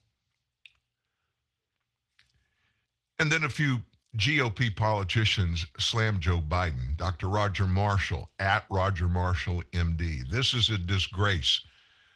And then a few GOP politicians slam Joe Biden, Dr. Roger Marshall, at Roger Marshall MD. This is a disgrace.